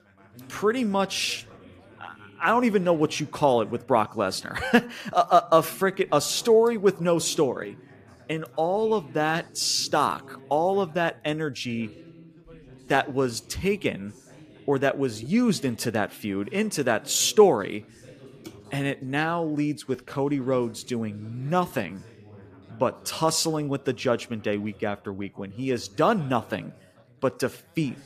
pretty much I don't even know what you call it with Brock Lesnar. a a, a, frick, a story with no story. And all of that stock, all of that energy that was taken or that was used into that feud, into that story, and it now leads with Cody Rhodes doing nothing but tussling with the Judgment Day week after week when he has done nothing but defeat